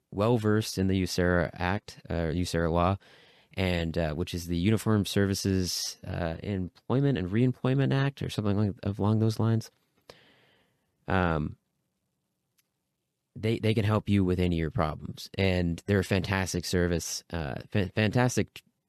well-versed in the USARA act, uh, USARA law and uh, which is the uniform services uh, employment and reemployment act or something like, along those lines um, they, they can help you with any of your problems and they're a fantastic service uh, fa- fantastic